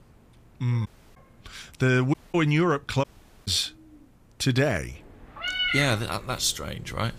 Mm. The window in Europe closes today. Yeah, that, that's strange, right?